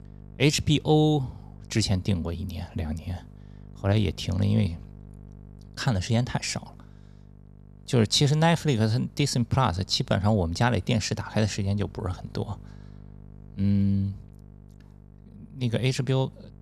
HBO 之前订过一年、两年，后来也停了，因为看的时间太少了。就是其实 Netflix、和 d i s n Plus 基本上我们家里电视打开的时间就不是很多。嗯，那个 HBO